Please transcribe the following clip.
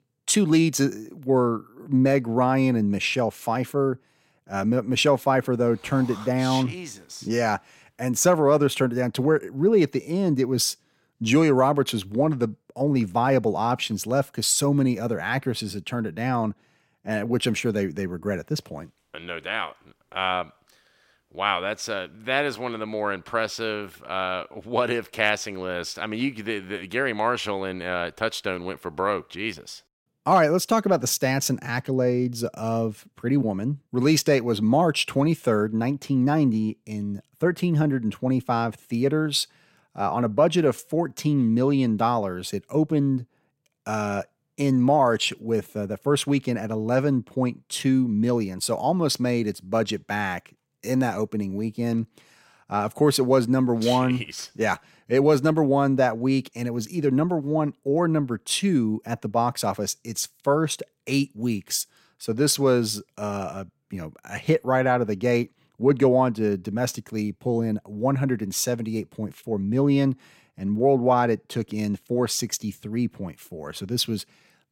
two leads were Meg Ryan and Michelle Pfeiffer. Uh, M- Michelle Pfeiffer though turned it oh, down. Jesus, yeah. And several others turned it down. To where, really, at the end, it was Julia Roberts was one of the only viable options left because so many other actresses had turned it down, and, which I'm sure they, they regret at this point. No doubt. Uh, wow, that's uh, that is one of the more impressive uh, what if casting lists. I mean, you, the, the, Gary Marshall and uh, Touchstone went for broke. Jesus. All right, let's talk about the stats and accolades of Pretty Woman. Release date was March twenty third, nineteen ninety, in thirteen hundred and twenty five theaters, uh, on a budget of fourteen million dollars. It opened uh, in March with uh, the first weekend at eleven point two million, so almost made its budget back in that opening weekend. Uh, of course, it was number one. Jeez. Yeah. It was number one that week, and it was either number one or number two at the box office its first eight weeks. So this was uh, a you know a hit right out of the gate. Would go on to domestically pull in one hundred and seventy eight point four million, and worldwide it took in four sixty three point four. So this was